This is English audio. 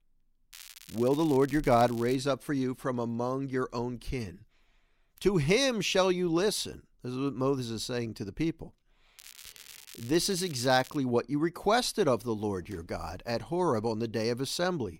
will the lord your god raise up for you from among your own kin to him shall you listen this is what moses is saying to the people. this is exactly what you requested of the lord your god at horeb on the day of assembly